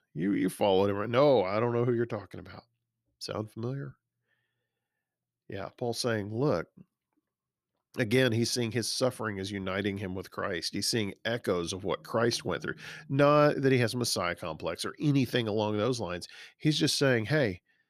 You you followed him right. No, I don't know who you're talking about. Sound familiar? Yeah, Paul's saying, look. Again, he's seeing his suffering as uniting him with Christ. He's seeing echoes of what Christ went through. Not that he has a Messiah complex or anything along those lines. He's just saying, hey,